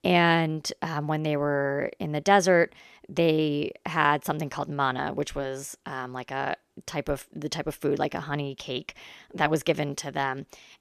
and um, when they were in the desert they had something called manna which was um, like a Type of the type of food like a honey cake that was given to them,